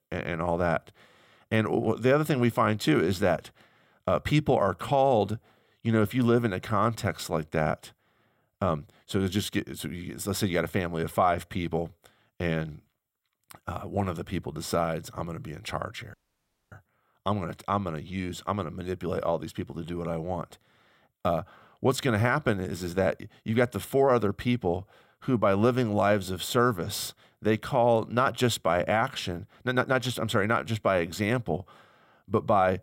and all that and the other thing we find too is that uh, people are called you know if you live in a context like that um, so just get, so you, so let's say you got a family of five people and uh, one of the people decides i'm going to be in charge here i'm going I'm to use i'm going to manipulate all these people to do what i want uh, what's going to happen is, is that you've got the four other people who by living lives of service they call not just by action not, not, not just i'm sorry not just by example but by